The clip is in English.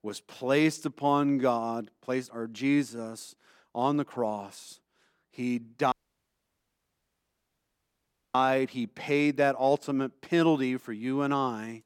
was placed upon god placed our jesus on the cross he died he paid that ultimate penalty for you and i